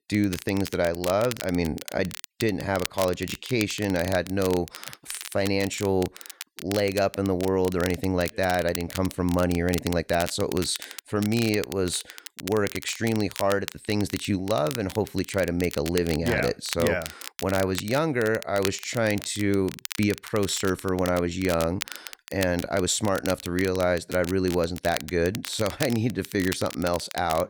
do the things that I loved, I mean I didn't have a college education, I had no financial leg up in the world or anything like that. I didn't come from money or anything like that. So it was for me it was work extremely hard at the things that you love and hopefully try to make a living at yeah, it. So yeah. when I was younger, I was trying to be a pro surfer when I was young. And I was smart enough to realize that I really wasn't that good. So I needed to figure something else out.